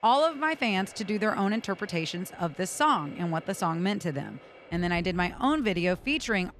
all of my fans to do their own interpretations of this song and what the song meant to them. And then I did my own video featuring